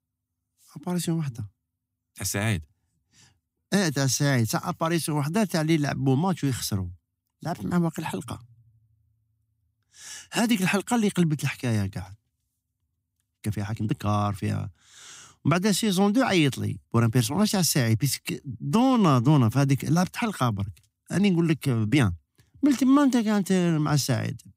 اباريسيون واحده. تاع سعيد. اه تاع سعيد تاع باريس وحده تاع اللي لعبوا ماتش يخسروا لعبت مع الحلقه هذيك الحلقه اللي قلبت الحكايه كاع كان فيها حاكم دكار فيها ومن بعد سيزون دو عيط لي بور ان بيرسوناج تاع سعيد بيسك دونا دونا في هذيك لعبت حلقه برك راني نقول لك بيان من تما انت كانت مع سعيد